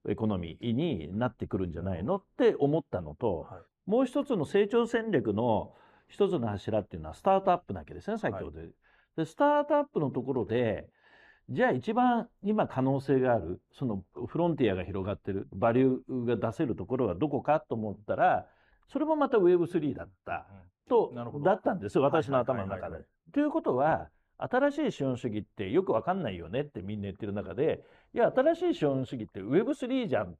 エコノミーになってくるんじゃないのって思ったのと、はい、もう一つの成長戦略の一つの柱っていうのはスタートアップなわけですね、最ほ、はい、で、スタートアップのところで、じゃあ一番今可能性がある、そのフロンティアが広がってる、バリューが出せるところはどこかと思ったら、それもまたウェブ3だったと、と、うん、だったんですよ、私の頭の中で。はいはいはいはい、ということは、はい新しい資本主義ってよくわかんないよねってみんな言ってる中で、いや、新しい資本主義ってウェブ3じゃん